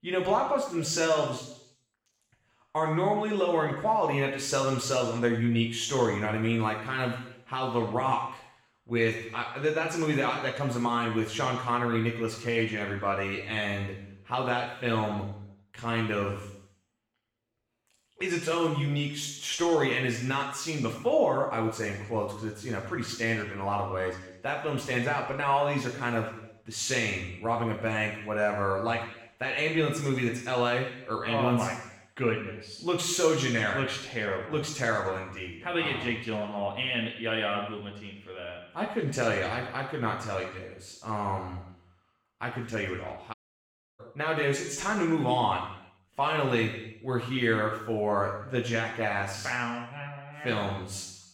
you know, blockbusters themselves are normally lower in quality and have to sell themselves on their unique story, you know what I mean? Like kind of how The Rock with uh, th- that's a movie that I, that comes to mind with Sean Connery, Nicolas Cage and everybody and how that film kind of is its own unique s- story and is not seen before, I would say in quotes because it's, you know, pretty standard in a lot of ways. That film stands out, but now all these are kind of the same, robbing a bank, whatever. Like that ambulance movie that's LA or ambulance oh my- Goodness. Looks so generic. Looks terrible. Looks terrible indeed. How they get um, Jake Gyllenhaal and Yaya Abdul Mateen for that. I couldn't tell you. I, I could not tell you, Davis. Um, I couldn't tell you at all. However, now, Davis, it's time to move on. Finally, we're here for the Jackass Bow. films.